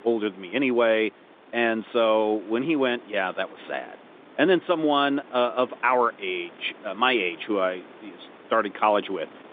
older than me anyway. And so when he went, yeah, that was sad. And then someone uh, of our age, uh, my age, who I started college with,